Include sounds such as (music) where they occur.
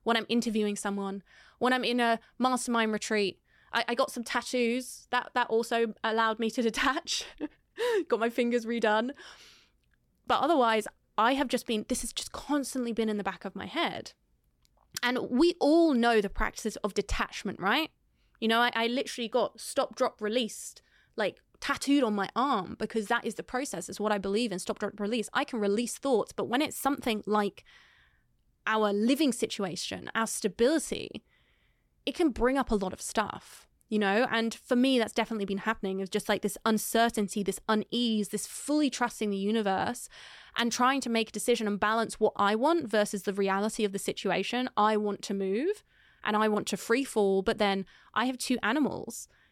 when I'm interviewing someone, when I'm in a mastermind retreat. I, I got some tattoos that, that also allowed me to detach. (laughs) got my fingers redone. But otherwise, I have just been this has just constantly been in the back of my head. And we all know the practices of detachment, right? You know, I, I literally got stop, drop, released, like tattooed on my arm, because that is the process. It's what I believe in. Stop, drop, release. I can release thoughts, but when it's something like our living situation, our stability it can bring up a lot of stuff. you know, and for me that's definitely been happening. it's just like this uncertainty, this unease, this fully trusting the universe and trying to make a decision and balance what i want versus the reality of the situation. i want to move and i want to free fall, but then i have two animals